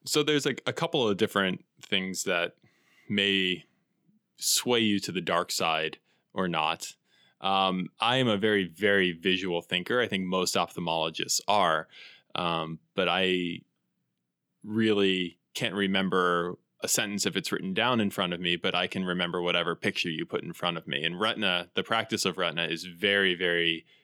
so there's like a, a couple of different things that may sway you to the dark side or not um, i am a very very visual thinker i think most ophthalmologists are um, but i really can't remember a sentence if it's written down in front of me, but I can remember whatever picture you put in front of me. And retina, the practice of retina is very, very